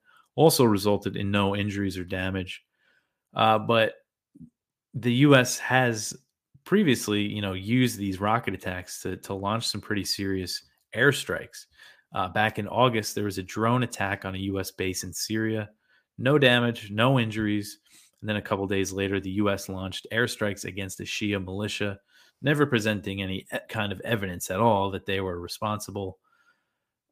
also resulted in no injuries or damage, uh, but. The U.S. has previously, you know, used these rocket attacks to, to launch some pretty serious airstrikes. Uh, back in August, there was a drone attack on a U.S. base in Syria. No damage, no injuries. And then a couple of days later, the U.S. launched airstrikes against a Shia militia, never presenting any kind of evidence at all that they were responsible.